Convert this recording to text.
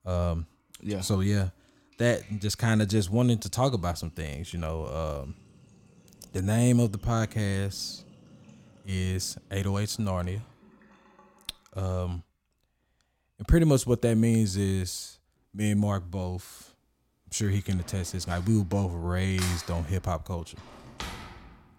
Um, yeah. So yeah, that just kind of just wanting to talk about some things, you know. Um, the name of the podcast is eight oh eight Narnia, Um and pretty much what that means is me and Mark both, I'm sure he can attest to this like we were both raised on hip hop culture.